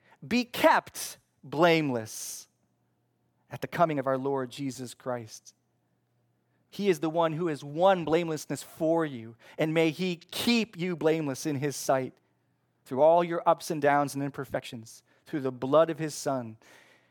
be kept blameless at the coming of our Lord Jesus Christ he is the one who has won blamelessness for you, and may He keep you blameless in His sight through all your ups and downs and imperfections, through the blood of His Son.